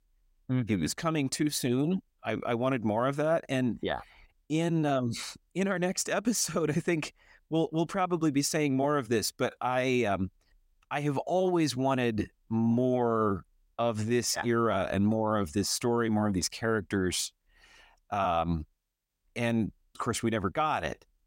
it was coming too soon. I, I wanted more of that, and yeah, in um, in our next episode, I think we'll we'll probably be saying more of this. But I um, I have always wanted more of this yeah. era and more of this story, more of these characters. Um, and of course, we never got it.